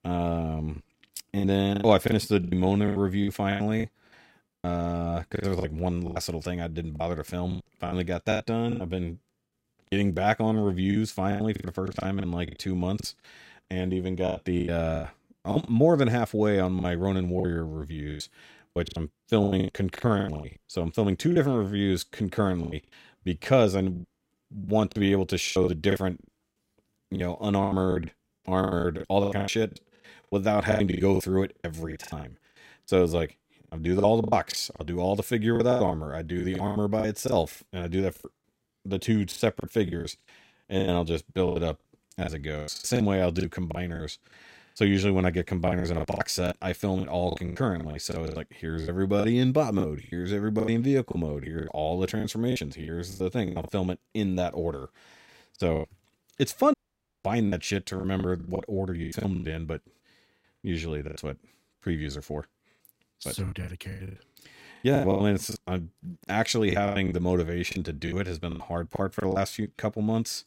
Um, and then, oh, I finished the Demona review finally because uh, there was like one last little thing I didn't bother to film. Finally got that done. I've been getting back on reviews finally for the first time in like two months, and even got the uh, more than halfway on my Ronin Warrior reviews, which I'm filming concurrently. So I'm filming two different reviews concurrently because I want to be able to show the different, you know, unarmored, armored, all that kind of shit without having to go through it every time. So it's like I'll do all the box, I'll do all the figure without armor, I do the armor by itself, and I do that for the two separate figures, and then I'll just build it up as it goes. So the same way I'll do combiners. So usually when I get combiners in a box set I film it all concurrently so it's like here's everybody in bot mode here's everybody in vehicle mode here's all the transformations here's the thing and I'll film it in that order so it's fun combine that shit to remember what order you filmed it in but usually that's what previews are for but so dedicated yeah well I mean it's I'm actually having the motivation to do it has been the hard part for the last few couple months